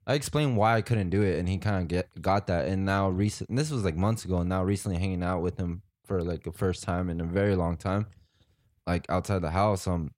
I explained why I couldn't do it, and he kind of get got that. And now, recent this was like months ago, and now recently hanging out with him for like the first time in a very long time. Like outside the house, um, we